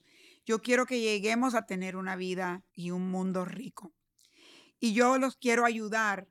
yo quiero que lleguemos a tener una vida y un mundo rico. Y yo los quiero ayudar